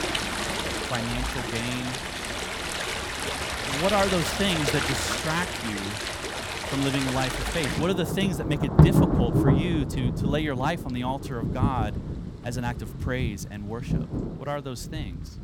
financial gain. What are those things that distract you from living a life of faith? What are the things that make it difficult for you to, to lay your life on the altar of God as an act of praise and worship? What are those things?